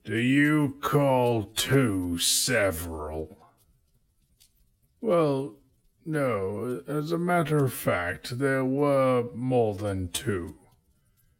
Do you call two several? Well, no. As a matter of fact, there were more than two.